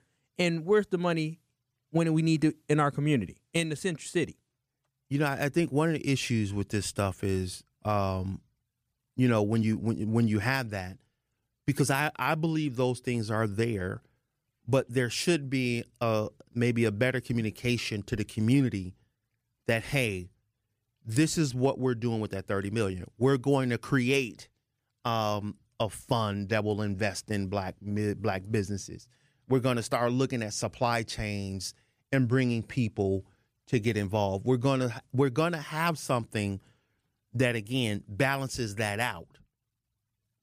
and where's the money when we need to in our community in the central city? You know, I think one of the issues with this stuff is. Um you know when you when you, when you have that, because I I believe those things are there, but there should be a maybe a better communication to the community, that hey, this is what we're doing with that thirty million. We're going to create um a fund that will invest in black mid, black businesses. We're going to start looking at supply chains and bringing people to get involved. We're gonna we're gonna have something. That again balances that out.